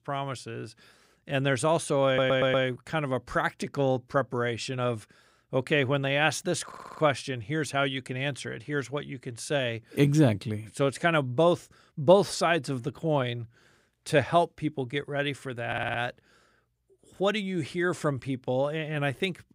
promises and there's also a kind of a practical preparation of okay when they ask this question here's how you can answer it here's what you can say. exactly so it's kind of both both sides of the coin to help people get ready for that what do you hear from people and i think